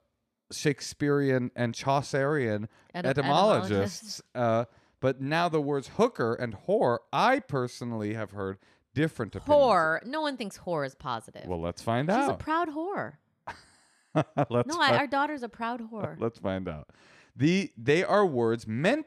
shakespearean and chaucerian e- etymologists etymologist. uh, but now the words hooker and whore i personally have heard different opinions whore of. no one thinks whore is positive well let's find she's out she's a proud whore let's no fi- our daughter's a proud whore let's find out the, they are words meant